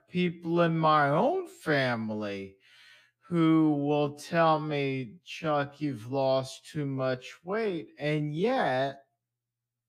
people in my own family who will tell me chuck you've lost too much weight and yet